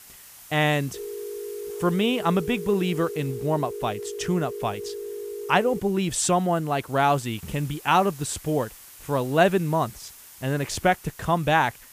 And for me, I'm a big believer in warm up fights, tune up fights. I don't believe someone like Rousey can be out of the sport for 11 months and then expect to come back